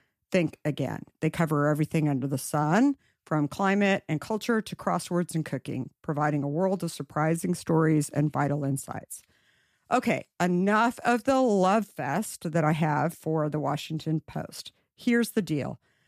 think again they cover everything under the sun from climate and culture to crosswords and cooking providing a world of surprising stories and vital insights okay enough of the love fest that i have for the washington post here's the deal